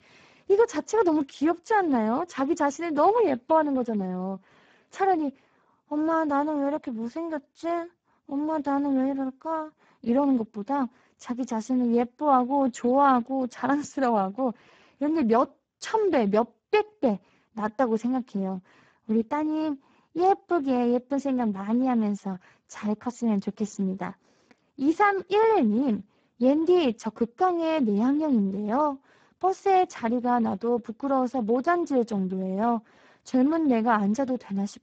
이거 자체가 너무 귀엽지 않나요? 자기 자신을 너무 예뻐하는 거잖아요. 차라리, 엄마, 나는 왜 이렇게 못생겼지? 엄마, 나는 왜 이럴까? 이러는 것보다, 자기 자신을 예뻐하고, 좋아하고, 자랑스러워하고, 이런 게 몇천배, 몇백배 낫다고 생각해요. 우리 따님, 예쁘게 예쁜 생각 많이 하면서 잘 컸으면 좋겠습니다. 2311님, 옌디 저 극강의 내양형인데요. 버스에 자리가 나도 부끄러워서 못 앉을 정도예요. 젊은 내가 앉아도 되나